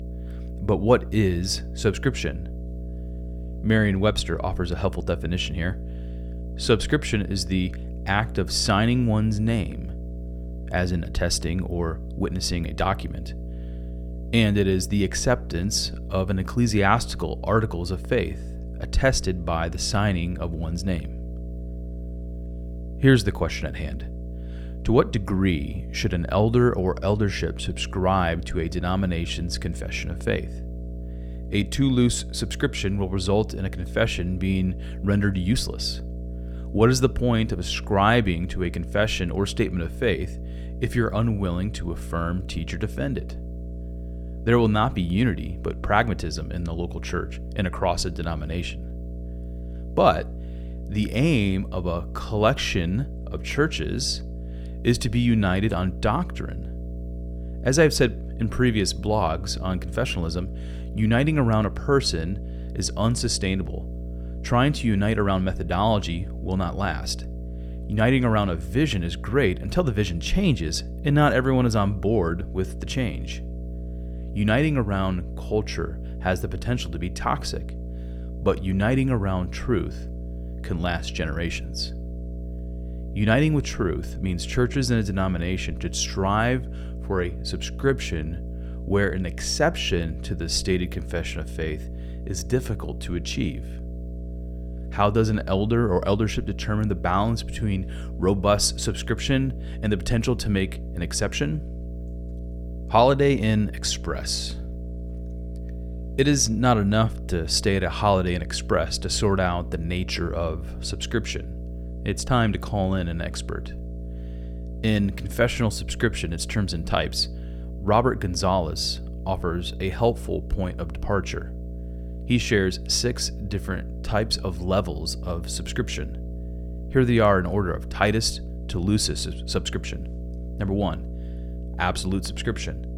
But what is subscription? Marion Webster offers a helpful definition here. Subscription is the act of signing one's name as in attesting or witnessing a document, and it is the acceptance of an ecclesiastical articles of faith attested by the signing of one's name here is the question at hand: to what degree should an elder or eldership subscribe to a denomination's confession of faith? a too loose subscription will result in a confession being rendered useless. what is the point of ascribing to a confession or statement of faith if you are unwilling to affirm, teach or defend it? there will not be unity but pragmatism in the local church and across a denomination. but. The aim of a collection of churches is to be united on doctrine. As I have said in previous blogs on confessionalism, uniting around a person is unsustainable. Trying to unite around methodology will not last. Uniting around a vision is great until the vision changes and not everyone is on board with the change. Uniting around culture has the potential to be toxic, but uniting around truth. Can last generations. Uniting with truth means churches in a denomination should strive for a subscription where an exception to the stated confession of faith is difficult to achieve. How does an elder or eldership determine the balance between robust subscription and the potential to make an exception? Holiday Inn Express. It is not enough to stay at a Holiday and Express to sort out the nature of subscription. It's time to call in an expert. In Confessional Subscription, Its Terms and Types, Robert Gonzalez offers a helpful point of departure. He shares six different types of levels of subscription. Here they are in order of tightest to loosest subscription. Number one, Absolute Subscription.